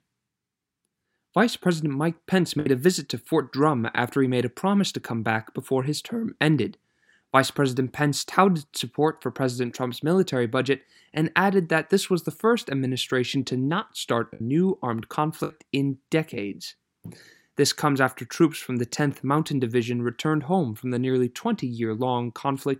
Vice President Mike Pence made a visit to Fort Drum after he made a promise to come back before his term ended. Vice President Pence touted support for President Trump's military budget and added that this was the first administration to not start a new armed conflict in decades. This comes after troops from the 10th Mountain Division returned home from the nearly 20 year long